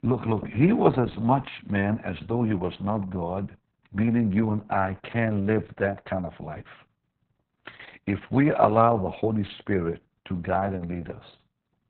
look look he was as much man as though he was not god meaning you and i can live that kind of life if we allow the holy spirit to guide and lead us